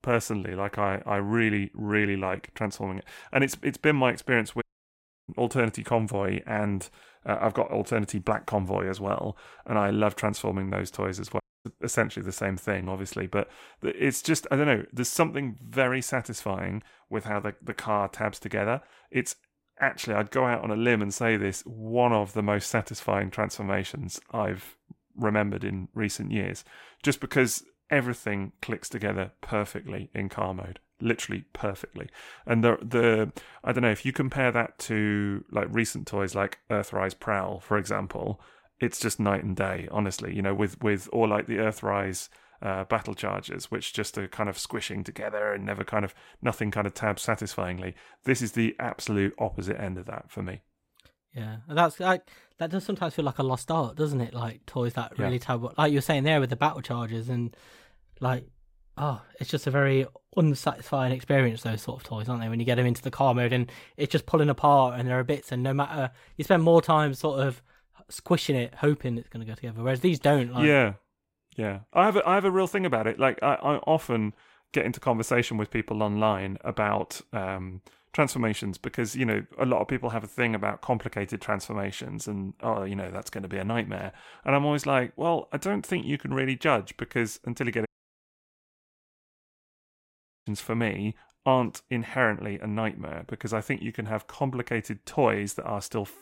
personally. Like I, I really really like transforming it, and it's it's been my experience with alternative convoy, and uh, I've got alternative black convoy as well, and I love transforming those toys as well. essentially the same thing, obviously, but it's just I don't know. There's something very satisfying with how the, the car tabs together. It's actually i'd go out on a limb and say this one of the most satisfying transformations i've remembered in recent years just because everything clicks together perfectly in car mode literally perfectly and the the i don't know if you compare that to like recent toys like earthrise prowl for example it's just night and day honestly you know with with all like the earthrise uh Battle chargers, which just are kind of squishing together and never kind of nothing kind of tabs satisfyingly. This is the absolute opposite end of that for me. Yeah, and that's like that does sometimes feel like a lost art, doesn't it? Like toys that really yeah. tab, like you're saying there with the battle chargers and like, oh, it's just a very unsatisfying experience, those sort of toys, aren't they? When you get them into the car mode and it's just pulling apart and there are bits, and no matter you spend more time sort of squishing it, hoping it's going to go together, whereas these don't, like, yeah. Yeah, I have a, I have a real thing about it. Like, I, I often get into conversation with people online about um, transformations because, you know, a lot of people have a thing about complicated transformations and, oh, you know, that's going to be a nightmare. And I'm always like, well, I don't think you can really judge because, until you get transformations for me, Aren't inherently a nightmare because I think you can have complicated toys that are still